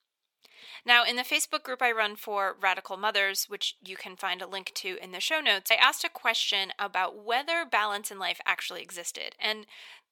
Now in the Facebook group I run for Radical Mothers, which you can find a link to in the show notes, I asked a question about whether balance in life actually existed. And